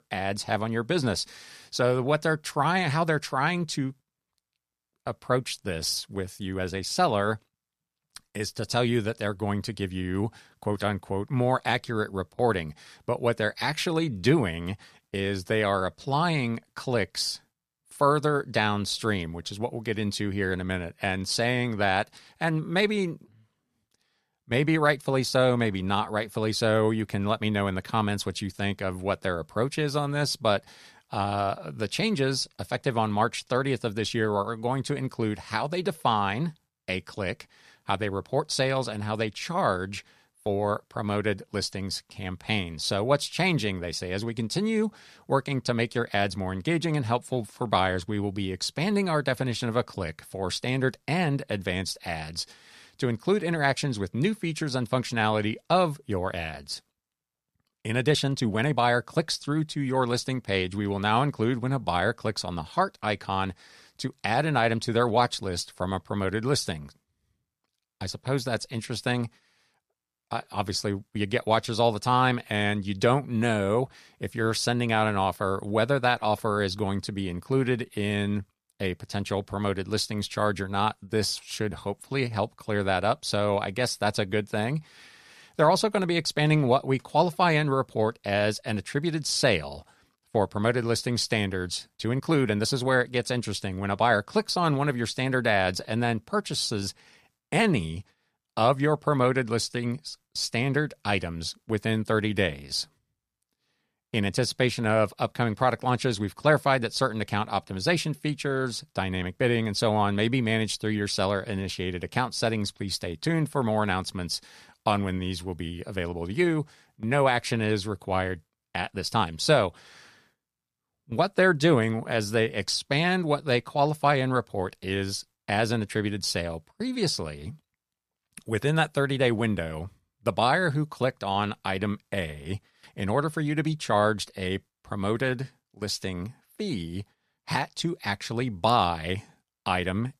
ads have on your business. So, what they're trying, how they're trying to approach this with you as a seller, is to tell you that they're going to give you quote unquote more accurate reporting. But what they're actually doing is they are applying clicks. Further downstream, which is what we'll get into here in a minute, and saying that, and maybe, maybe rightfully so, maybe not rightfully so. You can let me know in the comments what you think of what their approach is on this. But uh, the changes effective on March 30th of this year are going to include how they define a click, how they report sales, and how they charge. For promoted listings campaigns. So, what's changing? They say, as we continue working to make your ads more engaging and helpful for buyers, we will be expanding our definition of a click for standard and advanced ads to include interactions with new features and functionality of your ads. In addition to when a buyer clicks through to your listing page, we will now include when a buyer clicks on the heart icon to add an item to their watch list from a promoted listing. I suppose that's interesting. Obviously, you get watches all the time, and you don't know if you're sending out an offer, whether that offer is going to be included in a potential promoted listings charge or not. This should hopefully help clear that up. So, I guess that's a good thing. They're also going to be expanding what we qualify and report as an attributed sale for promoted listing standards to include, and this is where it gets interesting, when a buyer clicks on one of your standard ads and then purchases any. Of your promoted listings, standard items within 30 days. In anticipation of upcoming product launches, we've clarified that certain account optimization features, dynamic bidding, and so on, may be managed through your seller initiated account settings. Please stay tuned for more announcements on when these will be available to you. No action is required at this time. So, what they're doing as they expand what they qualify and report is as an attributed sale previously. Within that 30-day window, the buyer who clicked on item A in order for you to be charged a promoted listing fee had to actually buy item